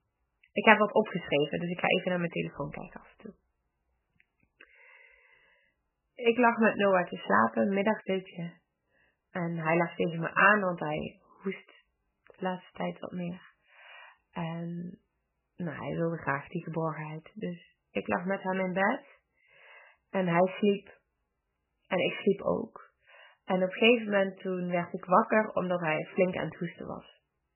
Ik heb wat opgeschreven, dus ik ga even naar mijn telefoon kijken af en toe. Ik lag met Noah te slapen, middagdutje... En hij lag tegen me aan, want hij hoest de laatste tijd wat meer. En nou, hij wilde graag die geborgenheid. Dus ik lag met hem in bed. En hij sliep. En ik sliep ook. En op een gegeven moment, toen werd ik wakker, omdat hij flink aan het hoesten was.